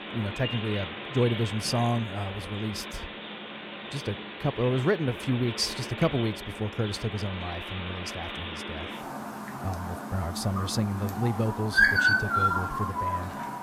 you know, technically a Joy Division song, uh, was released just a couple, or was written a few weeks, just a couple weeks before Curtis took his own life and released after his death. Um, with Bernard Sumner singing the lead vocals, which he took over for the band,